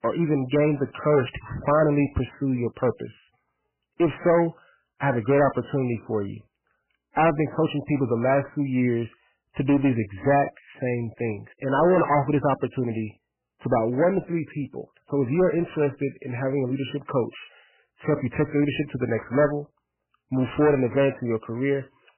or even gain the courage to finally pursue your purpose if so i have a great opportunity for you I've been coaching people the last few years to do these exact same things. And I want to offer this opportunity to about one to three people. So, if you are interested in having a leadership coach to help you take your leadership to the next level, move forward and advance in your career,